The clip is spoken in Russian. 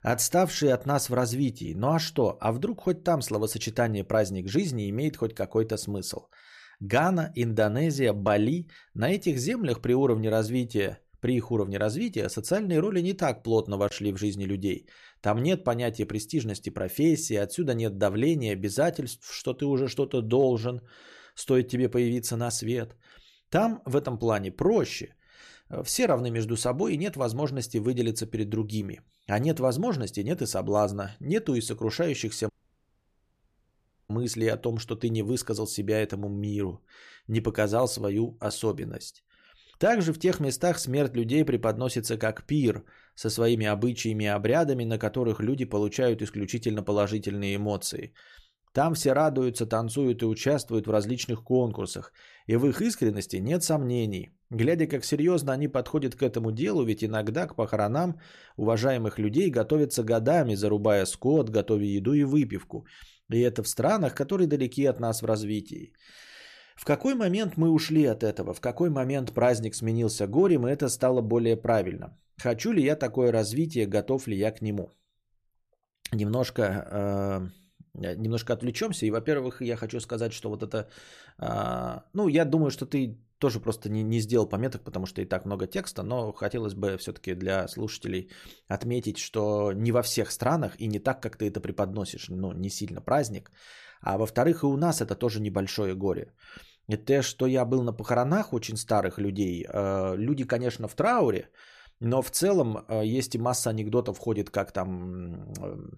отставшие от нас в развитии. Ну а что? А вдруг хоть там словосочетание «праздник жизни» имеет хоть какой-то смысл? Гана, Индонезия, Бали – на этих землях при уровне развития при их уровне развития социальные роли не так плотно вошли в жизни людей. Там нет понятия престижности профессии, отсюда нет давления, обязательств, что ты уже что-то должен, стоит тебе появиться на свет. Там в этом плане проще – все равны между собой и нет возможности выделиться перед другими. А нет возможности, нет и соблазна. Нету и сокрушающихся мыслей о том, что ты не высказал себя этому миру, не показал свою особенность. Также в тех местах смерть людей преподносится как пир, со своими обычаями и обрядами, на которых люди получают исключительно положительные эмоции. Там все радуются, танцуют и участвуют в различных конкурсах, и в их искренности нет сомнений. Глядя, как серьезно, они подходят к этому делу, ведь иногда к похоронам уважаемых людей готовятся годами, зарубая скот, готовя еду и выпивку. И это в странах, которые далеки от нас в развитии. В какой момент мы ушли от этого, в какой момент праздник сменился горем, и это стало более правильно. Хочу ли я такое развитие, готов ли я к нему? Немножко. Немножко отвлечемся. И, во-первых, я хочу сказать, что вот это... Э, ну, я думаю, что ты тоже просто не, не сделал пометок, потому что и так много текста, но хотелось бы все-таки для слушателей отметить, что не во всех странах, и не так, как ты это преподносишь, но ну, не сильно праздник. А во-вторых, и у нас это тоже небольшое горе. Это, что я был на похоронах очень старых людей, э, люди, конечно, в трауре но в целом есть масса анекдотов входит как там